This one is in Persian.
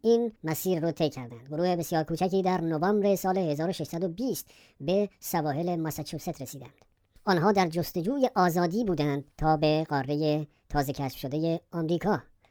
این مسیر رو طی کردند گروه بسیار کوچکی در نوامبر سال 1620 به سواحل ماساچوست رسیدند آنها در جستجوی آزادی بودند تا به قاره تازه کشف شده آمریکا